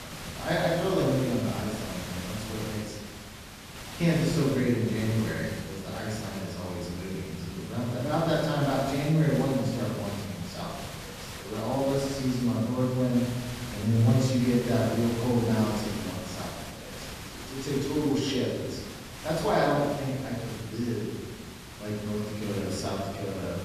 But the, I, I totally am with you on the ice line thing. That's what makes Kansas so great in January is the ice line is always moving. So around the, about that time, about January one, you start wanting south wind days. The, all the rest of the season, you want north wind, and then once you get that real cold, now it's like you want the south wind days. It's it's, it's a total shift. It's that's why I don't think I could live. Like North Dakota, South Dakota,